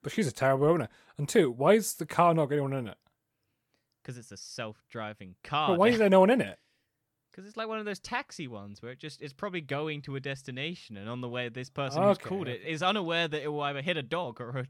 But she's a terrible owner. And two, why is the car not going on it? It's a self driving car. But why down. is there no one in it? Because it's like one of those taxi ones where it just it's probably going to a destination and on the way this person okay. who's called it is unaware that it will either hit a dog or a